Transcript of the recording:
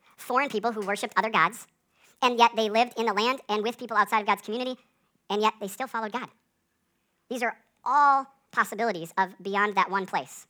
foreign people who worshiped other gods, and yet they lived in the land and with people outside of God's community, and yet they still followed God. These are all. Possibilities of beyond that one place.